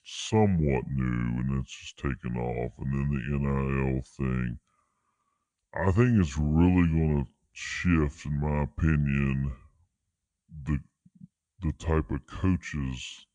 somewhat new and it's just taken off and then the nil thing i think it's really going to shift in my opinion the the type of coaches